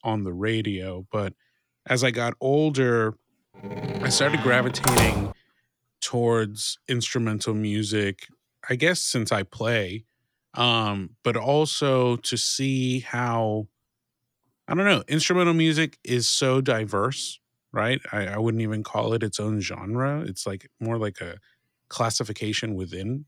on the radio. But as I got older, I started gravitating towards instrumental music. I guess since I play, um, but also to see how i don't know instrumental music is so diverse right I, I wouldn't even call it its own genre it's like more like a classification within